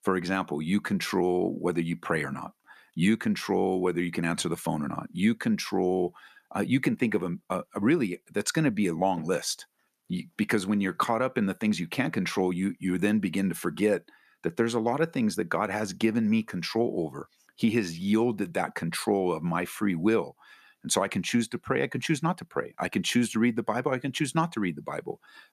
For example, you control whether you pray or not. You control whether you can answer the phone or not. You control. Uh, you can think of a, a, a really that's going to be a long list you, because when you're caught up in the things you can't control, you you then begin to forget. That there's a lot of things that God has given me control over. He has yielded that control of my free will. And so I can choose to pray, I can choose not to pray. I can choose to read the Bible, I can choose not to read the Bible.